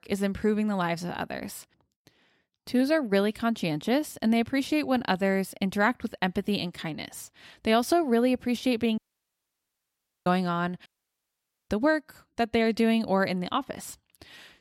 is improving the lives of others. Twos are really conscientious and they appreciate when others interact with empathy and kindness. They also really appreciate being going on, the work that they are doing or in the office.